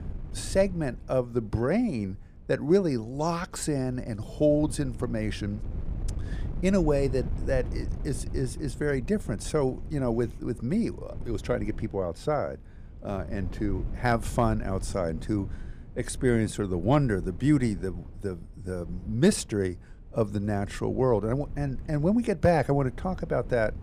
segment of the brain that really locks in and holds information in a way that that is, is, is very different. So, you know, with with me, it was trying to get people outside uh, and to have fun outside and to experience sort of the wonder, the beauty, the, the, the mystery of the natural world. And, I, and and when we get back, I want to talk about that,